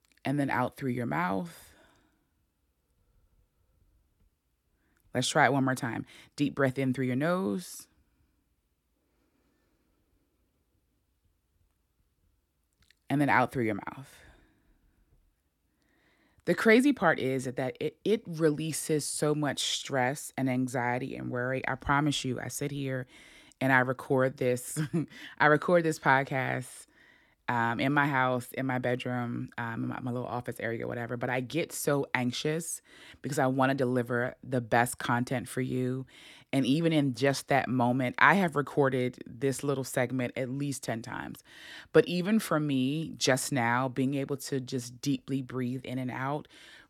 And then out through your mouth. Let's try it one more time. Deep breath in through your nose. And then out through your mouth the crazy part is that it, it releases so much stress and anxiety and worry i promise you i sit here and i record this i record this podcast um, in my house in my bedroom um, in my little office area or whatever but i get so anxious because i want to deliver the best content for you and even in just that moment i have recorded this little segment at least 10 times but even for me just now being able to just deeply breathe in and out